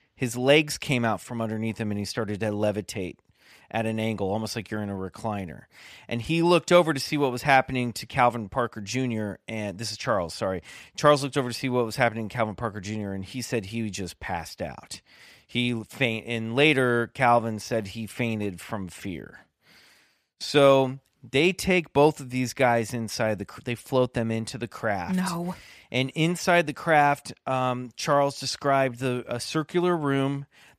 His legs came out from underneath him, and he started to levitate at an angle almost like you're in a recliner. And he looked over to see what was happening to Calvin Parker Jr and this is Charles, sorry. Charles looked over to see what was happening to Calvin Parker Jr and he said he just passed out. He fainted and later Calvin said he fainted from fear. So, they take both of these guys inside the they float them into the craft. No. And inside the craft, um, Charles described the, a circular room